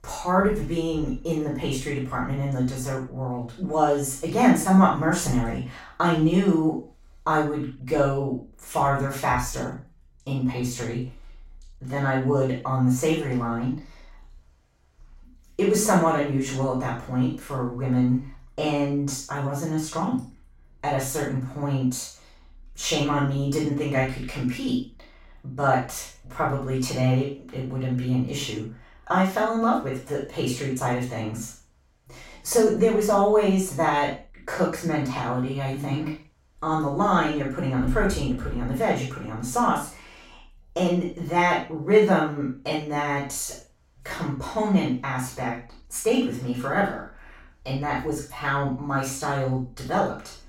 part of being in the pastry department, in the dessert world, was, again, somewhat mercenary. I knew I would go farther, faster in pastry than I would on the savory line. It was somewhat unusual at that point for women, and I wasn't as strong. At a certain point, shame on me, didn't think I could compete, but probably today it wouldn't be an issue. I fell in love with the pastry side of things. So there was always that cook's mentality, I mm-hmm. think. On the line, you're putting on the protein, you're putting on the veg, you're putting on the sauce, and that rhythm and that component aspect stayed with me forever and that was how my style developed